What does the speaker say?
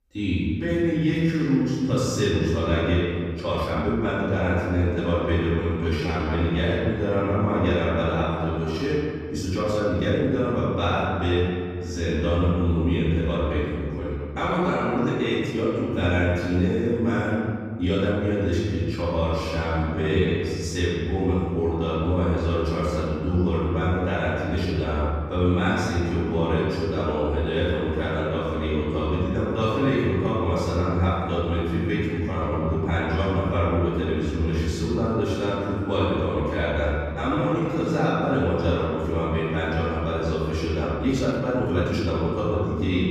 عادی بین یک روز تا سه روز حالا اگه چهارشنبه به بند قرنطینه انتقال پیدا کنید تا شنبه نگهت میدارن اما اگر اول هفته باشه 24 ساعت نگرد و بعد به زندان عمومی انتقال پیدا میکنی اما در مورد اعتیاد تو قرنطینه من یادم میادش که چهار شنبه سوم خرداد ماه 1402 وارد بند قرنطینه شدم و به محض اینکه وارد شدم و هدایت اون کردن داخل یه اتاق دیدم داخل یک اتاق مثلا هفتاد متری فکر میکنم حدود پنجاه نفر رو به تلویزیون نشسته بودن و داشتن فوتبال نگاه میکردن اما این تازه اول ماجرا بود که من به این پنجاه نفر اضافه شدم یک ساعت بعد متوجه شدم اتاق دیگه ای